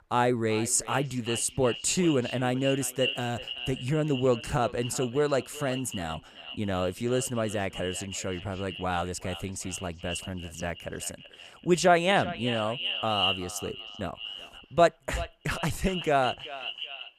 I race. I do this sport too. And and I noticed that uh that you're in the World Cup, and so we're like friends now. You know, if you listen to my Zach Hederson show, you're probably like, wow, this guy thinks he's like best friends with Zach Hederson, which I am. You know, Uh obviously no, but I think